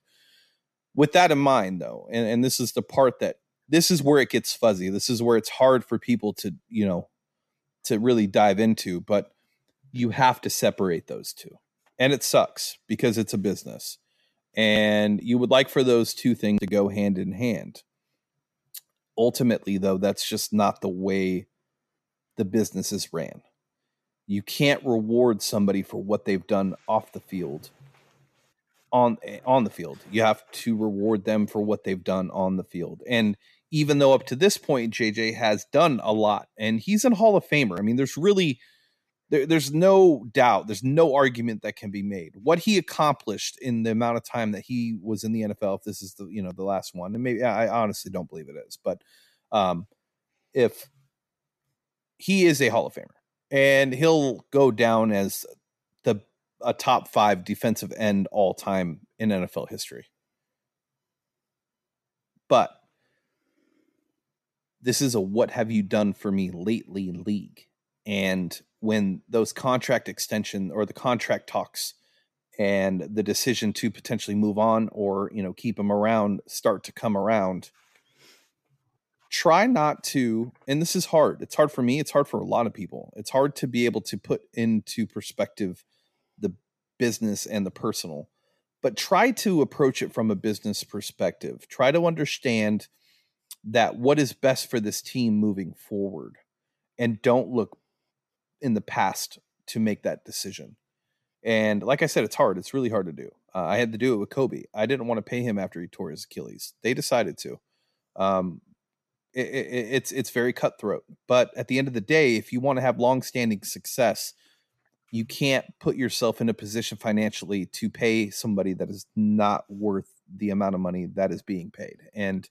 With that in mind, though, and, and this is the part that this is where it gets fuzzy. This is where it's hard for people to, you know, to really dive into, but you have to separate those two. And it sucks because it's a business. And you would like for those two things to go hand in hand. Ultimately, though, that's just not the way the business is ran. You can't reward somebody for what they've done off the field on on the field. You have to reward them for what they've done on the field. And even though up to this point JJ has done a lot, and he's in Hall of Famer. I mean, there's really there, there's no doubt. There's no argument that can be made. What he accomplished in the amount of time that he was in the NFL, if this is the you know the last one, and maybe I honestly don't believe it is, but um if he is a Hall of Famer and he'll go down as the a top five defensive end all time in NFL history, but this is a what have you done for me lately league, and when those contract extension or the contract talks and the decision to potentially move on or you know keep them around start to come around. Try not to, and this is hard. It's hard for me. It's hard for a lot of people. It's hard to be able to put into perspective the business and the personal. But try to approach it from a business perspective. Try to understand that what is best for this team moving forward. And don't look in the past, to make that decision, and like I said, it's hard. It's really hard to do. Uh, I had to do it with Kobe. I didn't want to pay him after he tore his Achilles. They decided to. Um, it, it, it's it's very cutthroat. But at the end of the day, if you want to have long standing success, you can't put yourself in a position financially to pay somebody that is not worth the amount of money that is being paid, and